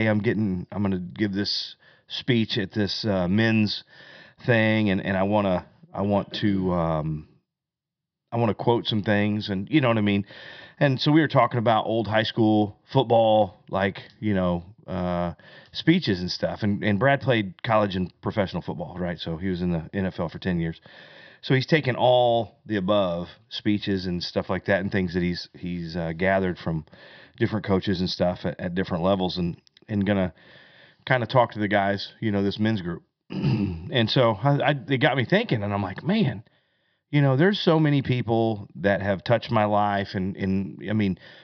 I'm getting, I'm going to give this speech at this uh, men's thing and, and I want to I want to um I want to quote some things and you know what I mean and so we were talking about old high school football like you know uh speeches and stuff and and Brad played college and professional football right so he was in the NFL for 10 years so he's taken all the above speeches and stuff like that and things that he's he's uh, gathered from different coaches and stuff at, at different levels and and going to kind of talk to the guys you know this men's group and so I, I, it got me thinking and i'm like man you know there's so many people that have touched my life and and i mean